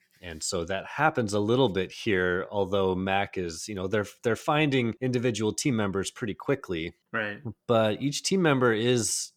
and so that happens a little bit here although Mac is you know they're they're finding individual team members pretty quickly right but each team member is